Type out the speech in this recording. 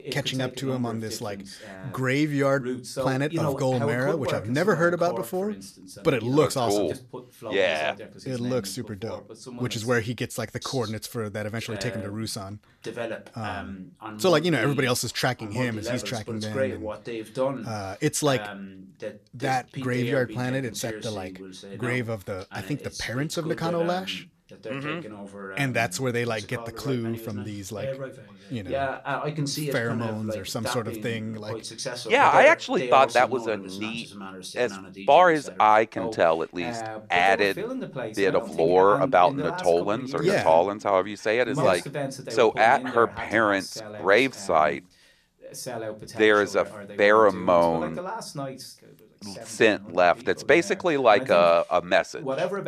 catching up to him on this like graveyard planet of golmera which i've never heard about before but it looks That's awesome cool. yeah it looks super dope which is where he gets like the coordinates for that eventually take him to rusan um so like you know everybody else is tracking him as he's tracking them and uh it's like that graveyard planet it's at the like Grave of the, I think the parents of Nakano Lash. Mm-hmm. And that's where they like get the clue from these, like, you know, pheromones or some sort of thing. Like, yeah, like, I actually thought that was a neat, as far as I can tell, at least added bit of lore about Natolans or yeah. Natolans, however you say it. Is yeah. like, so at her parents' gravesite, there is a pheromone sent left it's basically like a a message